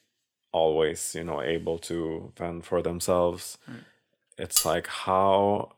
always, you know, able to fend for themselves. Mm. It's like how,